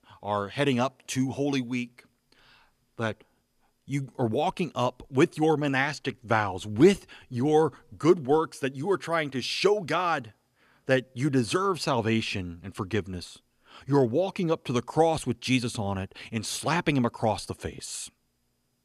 are heading up to Holy Week, but you are walking up with your monastic vows with your good works that you are trying to show god that you deserve salvation and forgiveness you're walking up to the cross with jesus on it and slapping him across the face